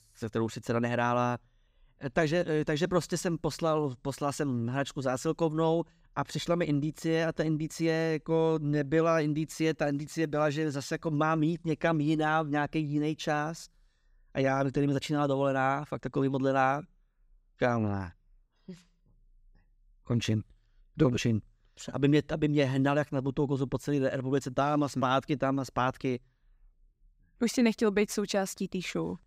se kterou už si nehrála. Takže, takže, prostě jsem poslal, poslal jsem hračku zásilkovnou a přišla mi indicie a ta indicie jako nebyla indicie, ta indicie byla, že zase jako mám jít někam jiná v nějaký jiný čas. A já, který mi začínala dovolená, fakt takový modlená, říkám, Končím. dokončím. Aby mě, aby mě hnal jak na tu kozu po celé republice, tam a zpátky, tam a zpátky. Už si nechtěl být součástí té show.